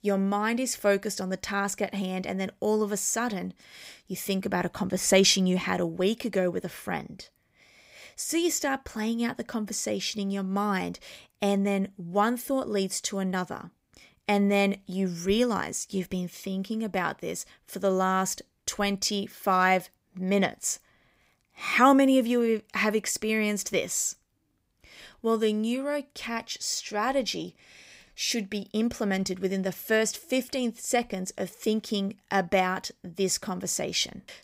your mind is focused on the task at hand and then all of a sudden you think about a conversation you had a week ago with a friend so you start playing out the conversation in your mind and then one thought leads to another and then you realize you've been thinking about this for the last 25 minutes how many of you have experienced this well the neurocatch strategy should be implemented within the first 15 seconds of thinking about this conversation